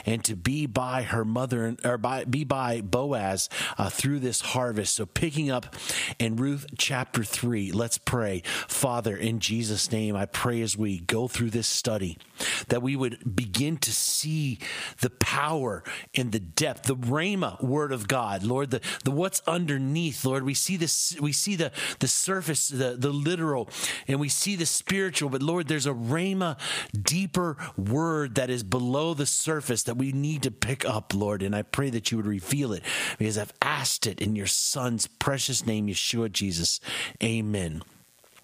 and to be by her mother, or by, be by Boaz uh, through this harvest. So, picking up in Ruth chapter three, let's pray. Father, in Jesus' name, I pray as we go through this study that we would begin to see the power. In the depth, the Rama word of God, Lord, the, the what's underneath, Lord, we see this, we see the the surface, the the literal, and we see the spiritual, but Lord, there's a Rama deeper word that is below the surface that we need to pick up, Lord, and I pray that you would reveal it, because I've asked it in your Son's precious name, Yeshua Jesus, Amen.